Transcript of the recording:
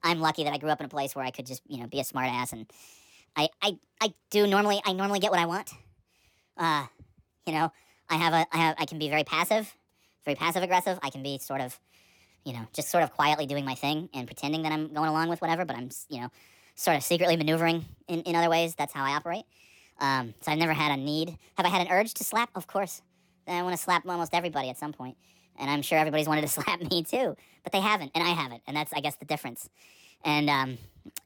I'm lucky that I grew up in a place where I could just, you know, be a smart ass and I I I do normally I normally get what I want. Uh you know, I have a I have I can be very passive, very passive aggressive, I can be sort of you know, just sort of quietly doing my thing and pretending that I'm going along with whatever, but I'm, you know, sort of secretly maneuvering in, in other ways. That's how I operate. Um, so I've never had a need. Have I had an urge to slap? Of course. I want to slap almost everybody at some point. And I'm sure everybody's wanted to slap me too, but they haven't, and I haven't. And that's, I guess, the difference. And, um,